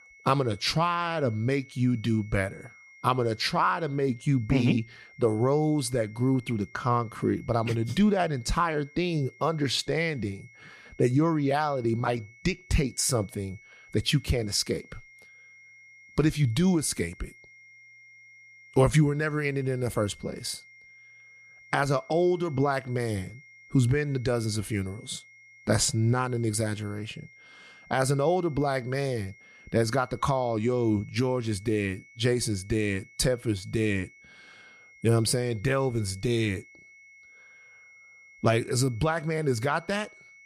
I'm going to try to make you do better. I'm gonna try to make you be mm-hmm. the rose that grew through the concrete, but I'm gonna do that entire thing, understanding that your reality might dictate something that you can't escape. But if you do escape it, or if you were never in it in the first place, as an older black man who's been to dozens of funerals, that's not an exaggeration. As an older black man, that's got the call, yo, George is dead, Jason's dead, Teffer's dead, you know what I'm saying? Delvin's dead. Like, as a black man that's got that,